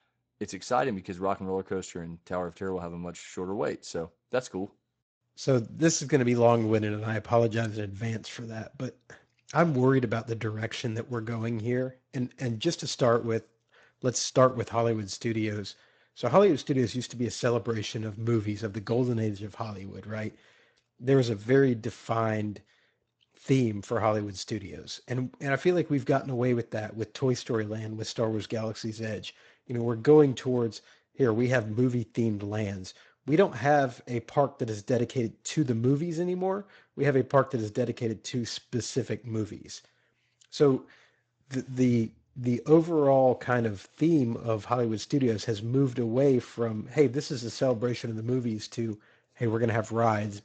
it's exciting because rock and roller coaster and tower of terror will have a much shorter wait so that's cool so this is going to be long-winded and i apologize in advance for that but i'm worried about the direction that we're going here and and just to start with let's start with hollywood studios so Hollywood Studios used to be a celebration of movies of the golden age of Hollywood, right? There was a very defined theme for Hollywood Studios. And and I feel like we've gotten away with that with Toy Story Land with Star Wars Galaxy's Edge. You know, we're going towards here we have movie themed lands. We don't have a park that is dedicated to the movies anymore. We have a park that is dedicated to specific movies. So the the the overall kind of theme of hollywood studios has moved away from hey this is a celebration of the movies to hey we're going to have rides